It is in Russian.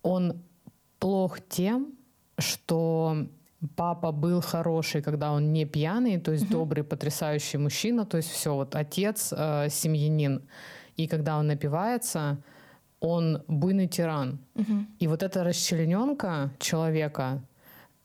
он плох тем, что. Папа был хороший, когда он не пьяный, то есть uh-huh. добрый, потрясающий мужчина то есть, все, вот отец э, семьянин. И когда он напивается, он буйный тиран. Uh-huh. И вот эта расчлененка человека